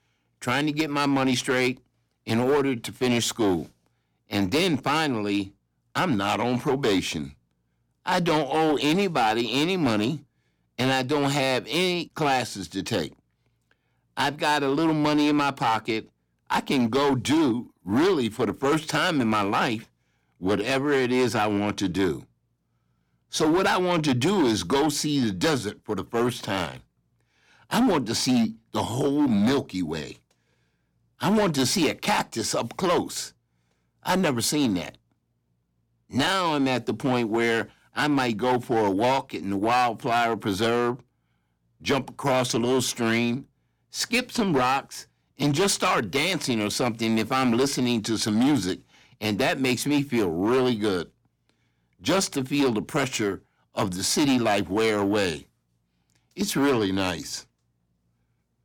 Trying to get my money straight in order to finish school. And then finally, I'm not on probation. I don't owe anybody any money, and I don't have any classes to take. I've got a little money in my pocket. I can go do, really, for the first time in my life, whatever it is I want to do. So, what I want to do is go see the desert for the first time. I want to see the whole Milky Way. I want to see a cactus up close. I'd never seen that. Now I'm at the point where I might go for a walk in the wildflower preserve, jump across a little stream, skip some rocks, and just start dancing or something if I'm listening to some music, and that makes me feel really good. Just to feel the pressure of the city life wear away. It's really nice